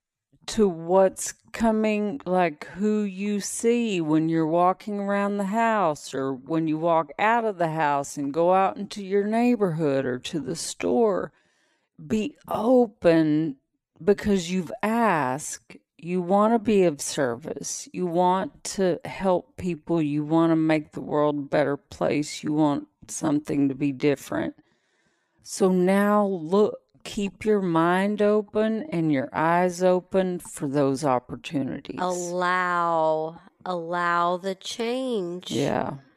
to what's coming, like who you see when you're walking around the house or when you walk out of the house and go out into your neighborhood or to the store. Be open because you've asked. You want to be of service. You want to help people. You want to make the world a better place. You want something to be different so now look keep your mind open and your eyes open for those opportunities allow allow the change yeah